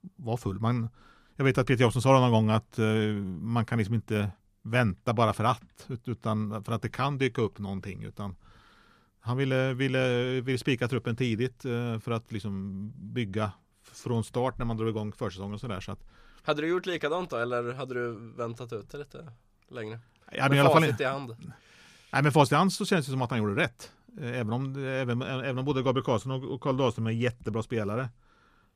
var full. Man, jag vet att Peter Jockson sa någon gång att man kan liksom inte vänta bara för att. Utan för att det kan dyka upp någonting. Utan han ville, ville, ville spika truppen tidigt för att liksom bygga från start när man drog igång försäsongen och sådär. Så att... Hade du gjort likadant då? Eller hade du väntat ut det lite? Med facit i hand. Med fast i hand så känns det som att han gjorde rätt. Även om, även, även om både Gabriel Karlsson och Karl Dahlström är jättebra spelare.